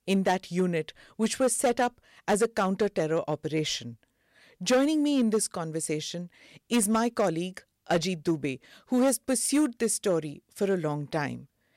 in that unit which was set up as a counter terror operation. Joining me in this conversation is my colleague. Ajit Dubey, who has pursued this story for a long time.